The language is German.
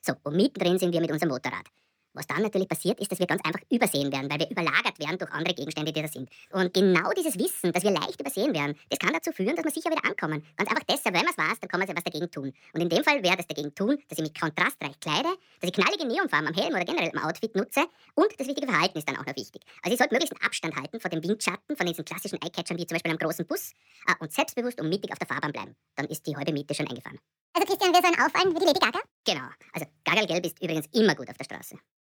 So, und mittendrin sind wir mit unserem Motorrad. Was dann natürlich passiert ist, dass wir ganz einfach übersehen werden, weil wir überlagert werden durch andere Gegenstände, die da sind. Und genau dieses Wissen, dass wir leicht übersehen werden, das kann dazu führen, dass wir sicher wieder ankommen. Ganz einfach deshalb, wenn man es war, dann kann man etwas ja dagegen tun. Und in dem Fall wäre das dagegen tun, dass ich mich kontrastreich kleide, dass ich knallige Neonfarben am Helm oder generell am Outfit nutze, und das richtige Verhalten ist dann auch noch wichtig. Also, ihr sollt möglichst Abstand halten vor dem Windschatten, von diesen klassischen Eyecatchern, wie zum Beispiel einem großen Bus, äh, und selbstbewusst und mittig auf der Fahrbahn bleiben. Dann ist die halbe Miete schon eingefahren. Also, Christian, wir sollen auffallen wie die Lady Gaga? Genau. Also, Gagalgelb ist übrigens immer gut auf der Straße.